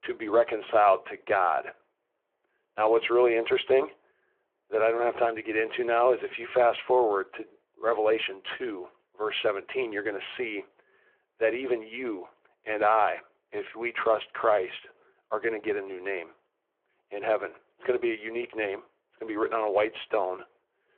to be reconciled to God. Now, what's really interesting that I don't have time to get into now is if you fast forward to Revelation 2, verse 17, you're going to see that even you and I, if we trust Christ, are going to get a new name in heaven. It's going to be a unique name. It's going to be written on a white stone,